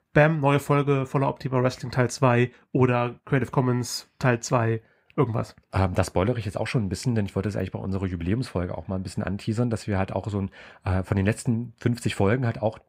bam, neue Folge voller Optima Wrestling Teil 2 oder Creative Commons Teil 2, irgendwas. Ähm, das spoilere ich jetzt auch schon ein bisschen, denn ich wollte es eigentlich bei unserer Jubiläumsfolge auch mal ein bisschen anteasern, dass wir halt auch so ein, äh, von den letzten 50 Folgen halt auch